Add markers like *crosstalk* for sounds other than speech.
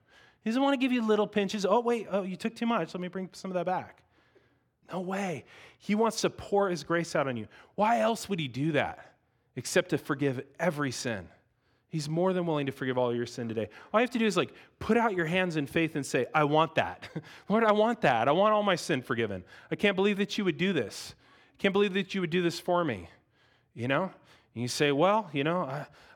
He doesn't want to give you little pinches. Oh, wait. Oh, you took too much. Let me bring some of that back. No way. He wants to pour his grace out on you. Why else would he do that except to forgive every sin? He's more than willing to forgive all your sin today. All you have to do is like put out your hands in faith and say, I want that. *laughs* Lord, I want that. I want all my sin forgiven. I can't believe that you would do this. I can't believe that you would do this for me. You know? And you say, well, you know, I,